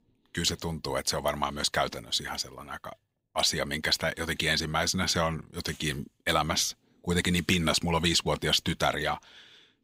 Kyllä se tuntuu, että se on varmaan myös käytännössä ihan sellainen asia, minkä sitä jotenkin ensimmäisenä se on jotenkin elämässä kuitenkin niin pinnas. Mulla on viisivuotias tytär ja,